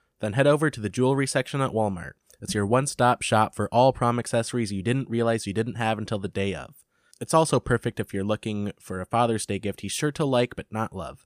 Then head over to the jewelry section at Walmart. It's your one stop shop for all prom accessories you didn't realize you didn't have until the day of. It's also perfect if you're looking for a Father's Day gift, he's sure to like, but not love.